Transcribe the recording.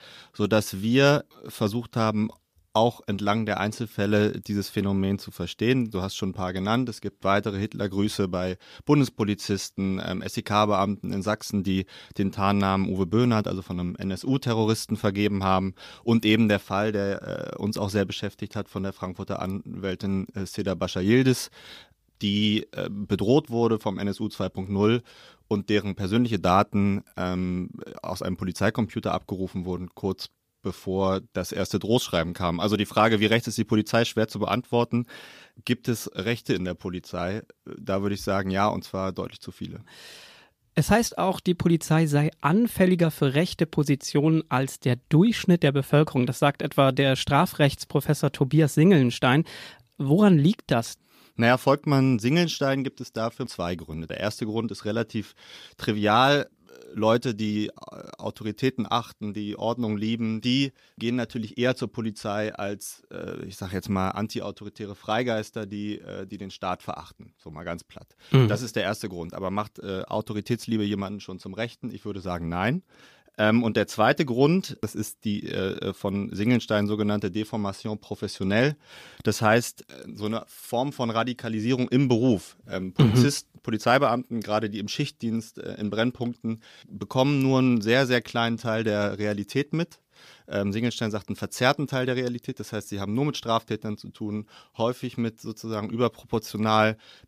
sodass wir versucht haben, auch entlang der Einzelfälle dieses Phänomen zu verstehen. Du hast schon ein paar genannt. Es gibt weitere Hitlergrüße bei Bundespolizisten, ähm, SIK-Beamten in Sachsen, die den Tarnnamen Uwe Böhnhardt, also von einem NSU-Terroristen, vergeben haben und eben der Fall, der äh, uns auch sehr beschäftigt hat, von der Frankfurter Anwältin äh, Seda Yildis die bedroht wurde vom NSU 2.0 und deren persönliche Daten ähm, aus einem Polizeicomputer abgerufen wurden, kurz bevor das erste Drohschreiben kam. Also die Frage, wie recht ist die Polizei, schwer zu beantworten. Gibt es Rechte in der Polizei? Da würde ich sagen, ja, und zwar deutlich zu viele. Es heißt auch, die Polizei sei anfälliger für rechte Positionen als der Durchschnitt der Bevölkerung. Das sagt etwa der Strafrechtsprofessor Tobias Singelnstein. Woran liegt das? Naja, folgt man Singelstein, gibt es dafür zwei Gründe. Der erste Grund ist relativ trivial. Leute, die Autoritäten achten, die Ordnung lieben, die gehen natürlich eher zur Polizei als, äh, ich sage jetzt mal, anti-autoritäre Freigeister, die, äh, die den Staat verachten. So mal ganz platt. Hm. Das ist der erste Grund. Aber macht äh, Autoritätsliebe jemanden schon zum Rechten? Ich würde sagen, nein. Ähm, und der zweite Grund, das ist die äh, von Singelstein sogenannte Deformation professionell, das heißt so eine Form von Radikalisierung im Beruf. Ähm, mhm. Polizeibeamten, gerade die im Schichtdienst, äh, in Brennpunkten, bekommen nur einen sehr, sehr kleinen Teil der Realität mit. Singelstein sagt einen verzerrten Teil der Realität. Das heißt, sie haben nur mit Straftätern zu tun, häufig mit sozusagen überproportional